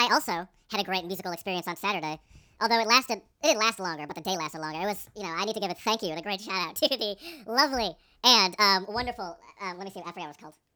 I also had a great musical experience on Saturday, although it lasted. It didn't last longer, but the day lasted longer. It was, you know, I need to give a thank you and a great shout out to the lovely and um, wonderful, um, let me see, I forgot what it was called.